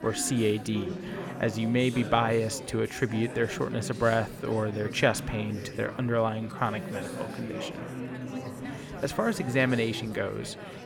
or CAD, as you may be biased to attribute their shortness of breath or their chest pain to their underlying chronic medical condition. As far as examination goes,